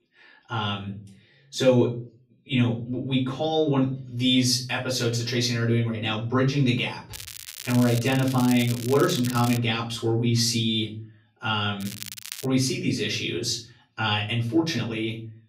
Um, so. You know, we call one of these episodes that Tracy and I are doing right now "bridging the gap," and we're identifying what are some common gaps where we see um, where we see these issues. Uh, and fortunately,